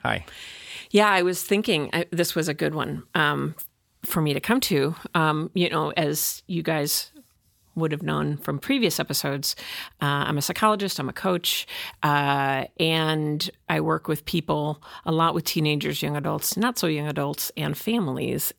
Hi. Yeah, I was thinking I, this was a good one um, for me to come to, um, you know, as you guys would have known from previous episodes uh, i'm a psychologist i'm a coach uh, and i work with people a lot with teenagers young adults not so young adults and families